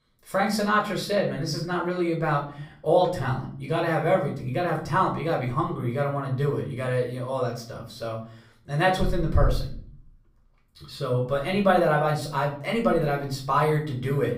Frank Sinatra said, man, this is not really about all talent. You gotta have everything. You gotta have talent, but you gotta be hungry. You gotta wanna do it. You gotta you know all that stuff. So and that's within the person. So, but anybody that I've, I've anybody that I've inspired to do it,